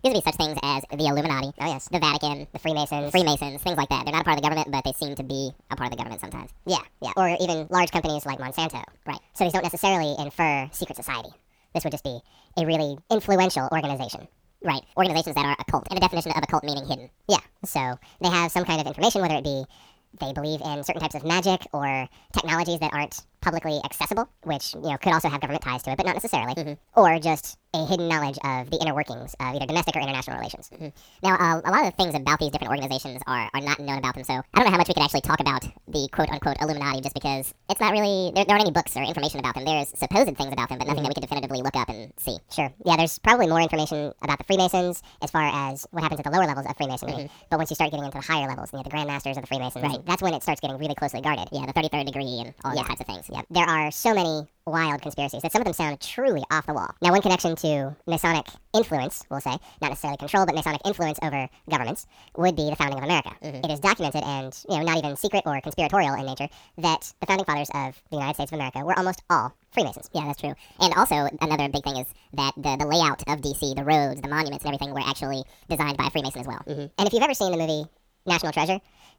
these would be such things as the illuminati oh yes the vatican the freemasons freemasons things like that they're not a part of the government but they seem to be a part of the government sometimes. Yeah. Yeah. Or even large companies like Monsanto. Right. So these don't necessarily infer secret society. This would just be a really influential organization. Right. Organizations that are occult. And the definition of occult meaning hidden. Yeah. So they have some kind of information, whether it be they believe in certain types of magic or technologies that aren't publicly accessible, which, you know, could also have government ties to it, but not necessarily. Mm-hmm. Or just a hidden knowledge of the inner workings of either domestic or international relations. Mm-hmm. Now, uh, a lot of the things about these different organizations are, are not known about them. So I don't know how much we could actually talk about the quote unquote Illuminati just because it's not really... There, there aren't any books or information about them. There's supposed things about them, but nothing mm-hmm. that we could definitively look up and see. Sure. Yeah, there's probably more information about the Freemasons as far as what happens at the lower levels of Freemasonry. Mm-hmm. But once you start getting into the higher levels, and you have the Grandmasters of the Freemasons, right. that's when it starts getting really closely guarded. Yeah, the 33rd degree and all of yeah. those types of things. Yep. There are so many wild conspiracies that some of them sound truly off the wall. now, one connection to masonic influence, we'll say, not necessarily control, but masonic influence over governments, would be the founding of america. Mm-hmm. it is documented and, you know, not even secret or conspiratorial in nature, that the founding fathers of the united states of america were almost all freemasons. yeah, that's true. and also, another big thing is, that the the layout of DC, the roads, the monuments, and everything were actually designed by a Freemason as well. Mm-hmm. And if you've ever seen the movie National Treasure,